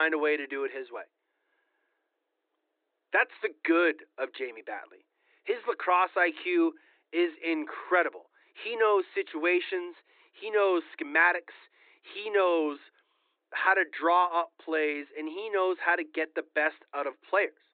a way to do it his way. That's the good of Jamie Batley. His lacrosse IQ is incredible. He knows situations, he knows schematics, he knows how to draw up plays and he knows how to get the best out of players.